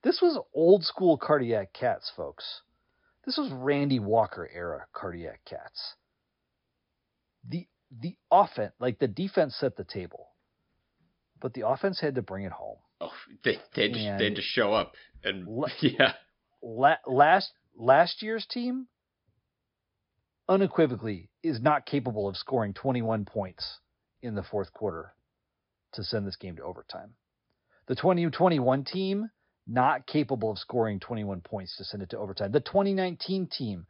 this was old school cardiac cats, folks. This was Randy Walker era cardiac cats. The the offense, like the defense set the table, but the offense had to bring it home. Oh, they, they, just, they had to show up. And la- yeah, la- last last year's team. Unequivocally is not capable of scoring 21 points in the fourth quarter to send this game to overtime. The 2021 team not capable of scoring 21 points to send it to overtime the 2019 team